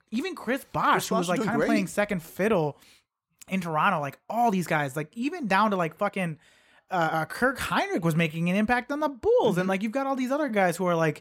even Chris Bosh, who was like kind of playing second fiddle in Toronto, like all these guys, like even down to like fucking. Uh, uh, kirk heinrich was making an impact on the bulls mm-hmm. and like you've got all these other guys who are like